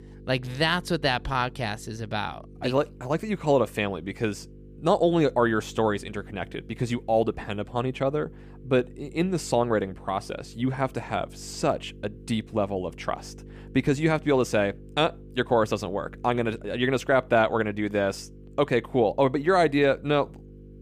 Like that's what that podcast is about. Be- I, like, I like that you call it a family because. Not only are your stories interconnected, because you all depend upon each other, but in the songwriting process, you have to have such a deep level of trust, because you have to be able to say, "Uh, your chorus doesn't work. I'm going to you're going to scrap that. We're going to do this." Okay, cool. Oh but your idea, no,